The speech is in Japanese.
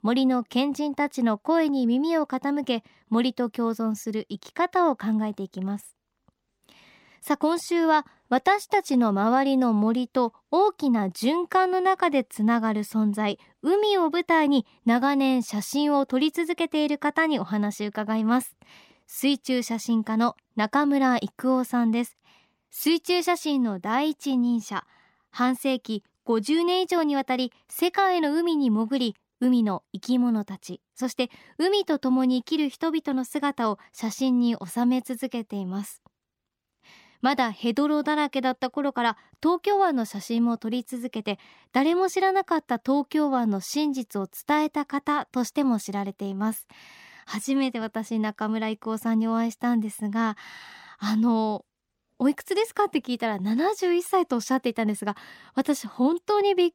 森の賢人たちの声に耳を傾け、森と共存する生き方を考えていきます。さあ、今週は。私たちの周りの森と大きな循環の中でつながる存在海を舞台に長年写真を撮り続けている方にお話を伺います水中写真家の中村育夫さんです水中写真の第一人者半世紀50年以上にわたり世界の海に潜り海の生き物たちそして海と共に生きる人々の姿を写真に収め続けていますまだヘドロだらけだった頃から東京湾の写真も撮り続けて誰も知らなかった東京湾の真実を伝えた方としても知られています初めて私、中村郁夫さんにお会いしたんですがあのおいくつですかって聞いたら71歳とおっしゃっていたんですが私、本当にび